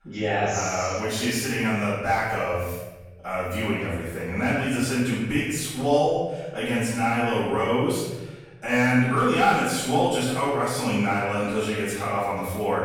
Yes, uh, which she is sitting on the back of, uh, viewing everything, and that leads us into Big Swall against Nyla Rose. And early on, it's Swole just out wrestling Nyla until she gets cut off on the floor.